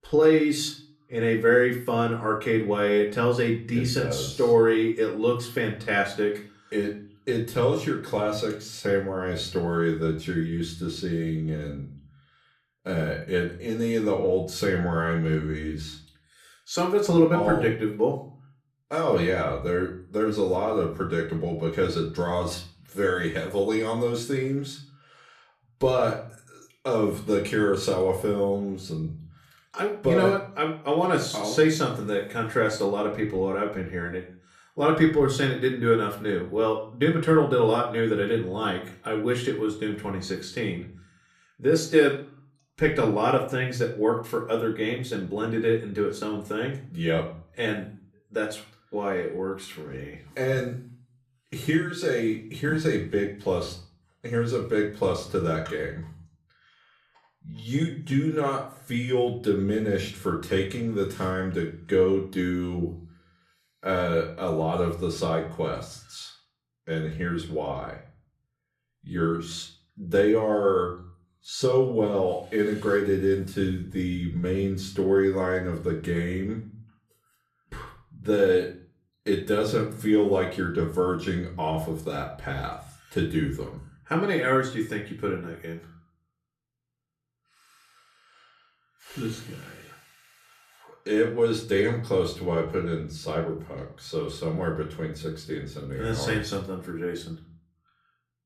plays in a very fun arcade way. It tells a decent it story. It looks fantastic. It it tells your classic samurai story that you're used to seeing in uh, in any of the old samurai movies. Some of it's a little bit All- predictable. Oh yeah, there there's a lot of predictable because it draws very heavily on those themes, but of the Kurosawa films and I but, you know what I, I want to oh. say something that contrasts a lot of people what I've been hearing. It a lot of people are saying it didn't do enough new. Well, Doom Eternal did a lot new that I didn't like. I wished it was Doom 2016. This did picked a lot of things that worked for other games and blended it into its own thing. Yep, and that's why it works for me. And here's a here's a big plus, here's a big plus to that game. You do not feel diminished for taking the time to go do uh a lot of the side quests. And here's why. Yours they are so well integrated into the main storyline of the game. that. It doesn't feel like you're diverging off of that path to do them. How many hours do you think you put in that game? This guy. It was damn close to what I put in Cyberpunk, so somewhere between sixty and seventy. And that's hours. saying something for Jason.